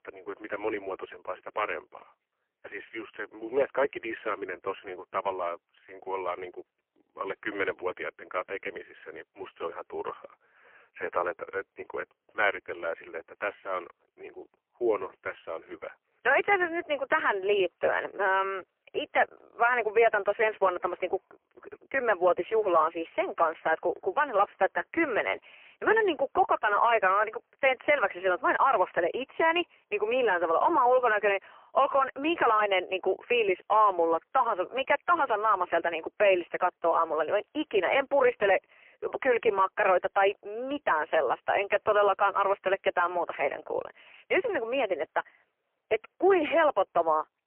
niin kuin, että mitä monimuotoisempaa, sitä parempaa. Ja siis just se, kaikki dissaaminen niinku kun ollaan niin alle vuotiaiden kanssa tekemisissä, niin musta se on ihan turhaa. Se, että, että, et niinku, et määritellään sille, että tässä on niinku huono, tässä on hyvä. No itse asiassa nyt niinku tähän liittyen. Um. Itse vähän niin kuin vietän tuossa ensi vuonna tämmöistä niin kymmenvuotisjuhlaa siis sen kanssa, että kun, kun vanhin lapsi täyttää kymmenen, niin mä en niin kuin koko tämän aikana, mä niin kuin tein selväksi silloin, että mä en arvostele itseäni niin kuin millään tavalla omaa ulkonäköä, niin olkoon minkälainen niin kuin fiilis aamulla tahansa, mikä tahansa naama sieltä niin kuin peilistä kattoa aamulla, niin en ikinä, en puristele kylkimakkaroita tai mitään sellaista, enkä todellakaan arvostele ketään muuta heidän kuulle. Niin, niin kuin mietin, että, että kuin helpottavaa